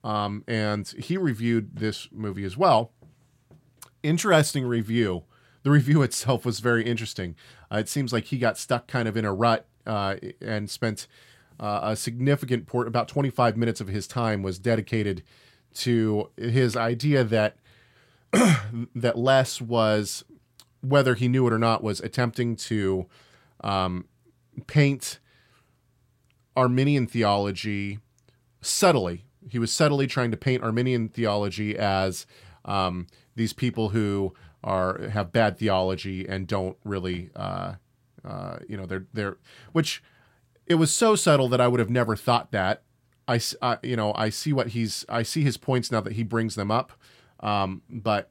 Um, and he reviewed this movie as well. Interesting review the review itself was very interesting uh, it seems like he got stuck kind of in a rut uh, and spent uh, a significant part about 25 minutes of his time was dedicated to his idea that that less was whether he knew it or not was attempting to um, paint arminian theology subtly he was subtly trying to paint arminian theology as um, these people who are, have bad theology and don't really, uh, uh, you know, they're they're. Which, it was so subtle that I would have never thought that. I, uh, you know, I see what he's, I see his points now that he brings them up, um, but,